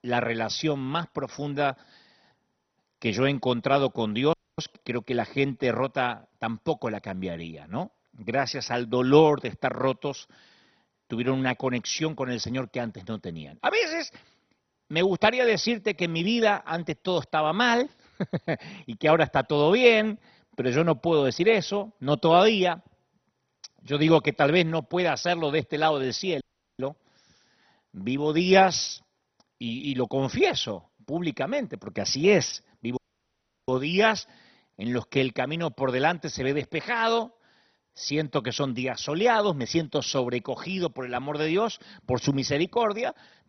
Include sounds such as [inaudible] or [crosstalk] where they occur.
la relación más profunda que yo he encontrado con Dios, creo que la gente rota tampoco la cambiaría, ¿no? Gracias al dolor de estar rotos, tuvieron una conexión con el Señor que antes no tenían. A veces me gustaría decirte que en mi vida antes todo estaba mal [laughs] y que ahora está todo bien, pero yo no puedo decir eso, no todavía. Yo digo que tal vez no pueda hacerlo de este lado del cielo. Vivo días... Y, y lo confieso públicamente, porque así es. Vivo días en los que el camino por delante se ve despejado, siento que son días soleados, me siento sobrecogido por el amor de Dios, por su misericordia,